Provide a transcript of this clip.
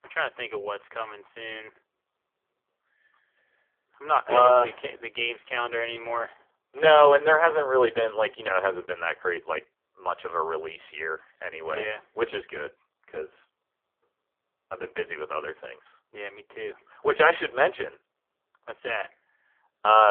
I'm trying to think of what's coming soon. I'm not good uh, at the, the games calendar anymore. No, and there hasn't really been like you know it hasn't been that great like much of a release year anyway, yeah. which is good because I've been busy with other things. Yeah, me too. Which I should mention. What's that?